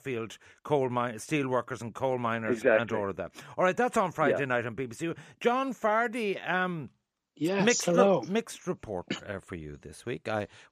coal mine steelworkers and coal miners and all of that. All right, that's on Friday yeah. night on BBC. John Fardy. Um yeah, mixed, re- mixed report uh, for you this week. I